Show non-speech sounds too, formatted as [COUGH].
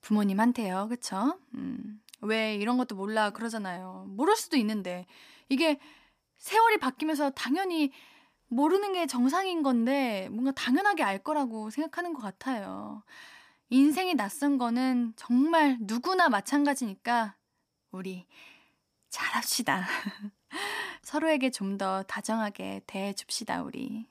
부모님한테요. 그쵸? 음. 왜 이런 것도 몰라 그러잖아요. 모를 수도 있는데, 이게 세월이 바뀌면서 당연히 모르는 게 정상인 건데 뭔가 당연하게 알 거라고 생각하는 것 같아요. 인생이 낯선 거는 정말 누구나 마찬가지니까 우리 잘합시다. [LAUGHS] 서로에게 좀더 다정하게 대해 줍시다 우리.